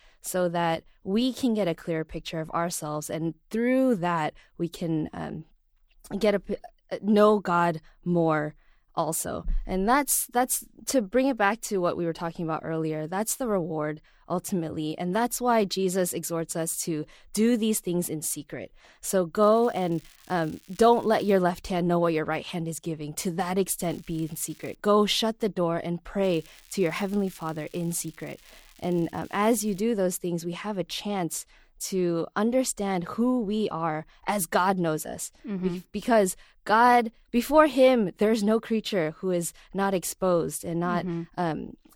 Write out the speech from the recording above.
so that we can get a clearer picture of ourselves and through that we can um, get a know God more also and that's that's to bring it back to what we were talking about earlier that's the reward ultimately and that's why jesus exhorts us to do these things in secret so go and um, don't let your left hand know what your right hand is giving to that extent be in secret go shut the door and pray to your heavenly father in secret and um, as you do those things we have a chance to understand who we are as god knows us mm-hmm. Be- because god before him there's no creature who is not exposed and not mm-hmm. um,